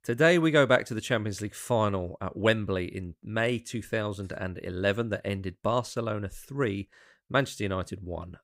Today, we go back to the Champions League final at Wembley in May 2011 that ended Barcelona 3, Manchester United 1.